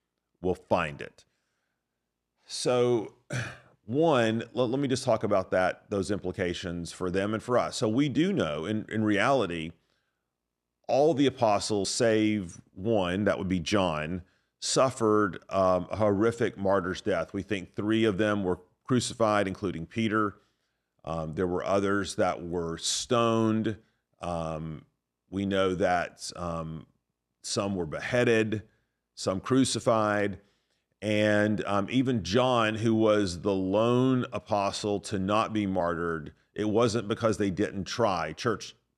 will find it so one let, let me just talk about that those implications for them and for us so we do know in, in reality all the apostles save one that would be john suffered um, a horrific martyr's death we think three of them were crucified including Peter um, there were others that were stoned um, we know that um, some were beheaded some crucified and um, even John who was the lone apostle to not be martyred it wasn't because they didn't try church